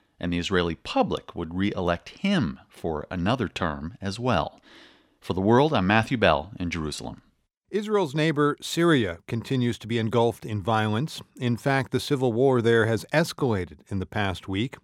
and the Israeli public would re elect him for another term as well. For the world, I'm Matthew Bell in Jerusalem israel's neighbor syria continues to be engulfed in violence in fact the civil war there has escalated in the past week